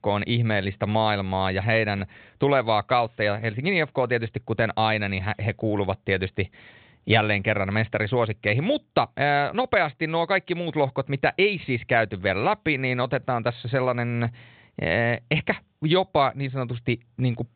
on ihmeellistä maailmaa ja heidän tulevaa kautta. Ja Helsingin IFK tietysti kuten aina, niin he kuuluvat tietysti jälleen kerran mestarisuosikkeihin. Mutta nopeasti nuo kaikki muut lohkot, mitä ei siis käyty vielä läpi, niin otetaan tässä sellainen ehkä jopa niin sanotusti niin